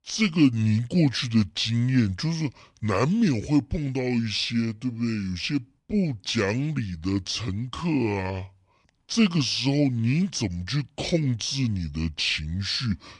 这个你过去的经验就是难免会碰到一些，对不对？有些不讲理的乘客啊，这个时候你怎么去控制你的情绪